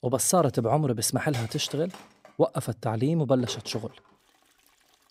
وبس صارت بعمره بسمح لها تشتغل وقفت تعليم وبلشت شغل